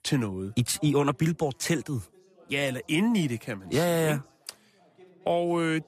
til noget? i Under bilbordteltet? Ja, eller inde i det kan man sige. Ja, ja, ja Og